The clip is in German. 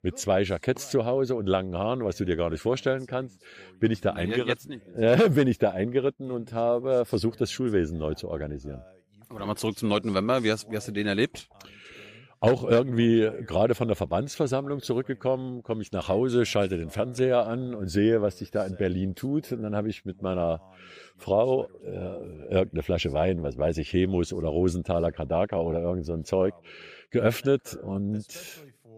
Mit zwei Jacketts zu Hause und langen Haaren, was du dir gar nicht vorstellen kannst, bin ich, da bin, nicht. bin ich da eingeritten und habe versucht, das Schulwesen neu zu organisieren. Aber nochmal zurück zum 9. November. Wie hast, wie hast du den erlebt? Auch irgendwie gerade von der Verbandsversammlung zurückgekommen. Komme ich nach Hause, schalte den Fernseher an und sehe, was sich da in Berlin tut. Und dann habe ich mit meiner Frau äh, irgendeine Flasche Wein, was weiß ich, Hemus oder Rosenthaler Kadaka oder irgend so ein Zeug geöffnet und